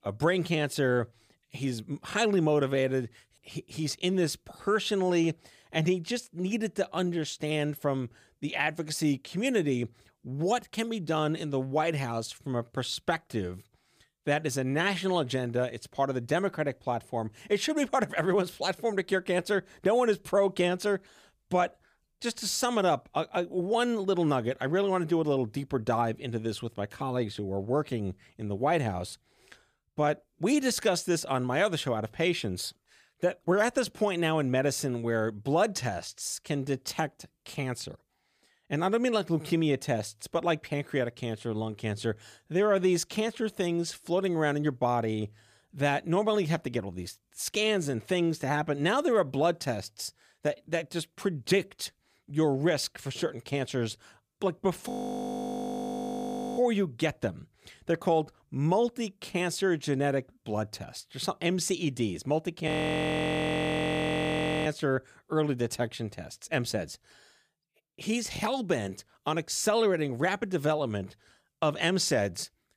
of brain cancer he's highly motivated he's in this personally and he just needed to understand from the advocacy community what can be done in the white house from a perspective that is a national agenda it's part of the democratic platform it should be part of everyone's platform to cure cancer no one is pro-cancer but just to sum it up a, a, one little nugget i really want to do a little deeper dive into this with my colleagues who are working in the white house but we discussed this on my other show out of patience that we're at this point now in medicine where blood tests can detect cancer. And I don't mean like leukemia tests, but like pancreatic cancer, lung cancer, there are these cancer things floating around in your body that normally you have to get all these scans and things to happen. Now there are blood tests that that just predict your risk for certain cancers like before you get them, they're called multi-cancer genetic blood tests or some MCEDs, multi-cancer early detection tests, MSEDs. He's hell bent on accelerating rapid development of MSEDs